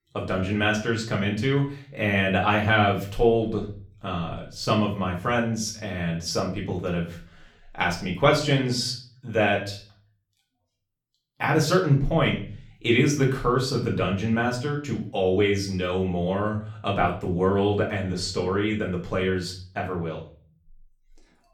of dungeon masters come into, and I have told uh, some of my friends and some people that have asked me questions that at a certain point, it is the curse of the dungeon master to always know more about the world and the story than the players ever will.